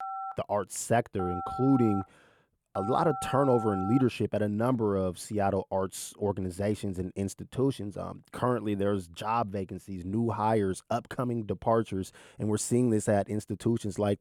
the art sector including a lot of turnover in leadership at a number of Seattle arts organizations and institutions. Um, currently, there's job vacancies, new hires, upcoming departures, and we're seeing this at institutions